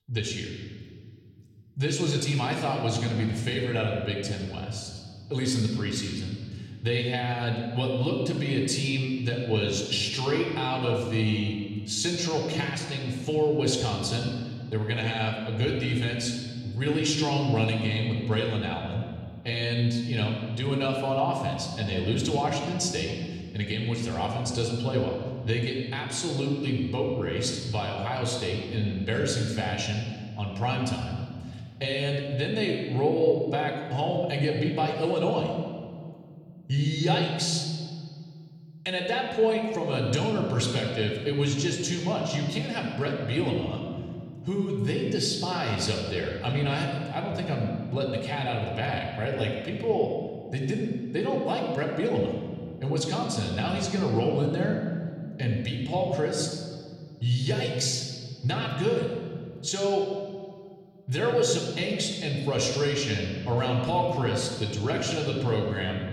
this year. This was a team I thought was going to be the favorite out of the Big Ten West, at least in the preseason. They had what looked to be a team that was straight out of the central casting for Wisconsin. They were going to have a good defense, really strong running game with Braylon Allen. And, you know, do enough on offense. And they lose to Washington State in a game in which their offense doesn't play well. They get absolutely boat raced by Ohio State in an embarrassing fashion on primetime. And then they roll back home and get beat by Illinois. Yikes. And at that point, from a donor perspective, it was just too much. You can't have Brett Bielema. Who they despise up there? I mean, I I don't think I'm letting the cat out of the bag, right? Like people, they didn't they don't like Brett Bielema in Wisconsin. and Now he's going to roll in there and beat Paul Crist. Yikes! Not good. So there was some angst and frustration around Paul Crist, the direction of the program,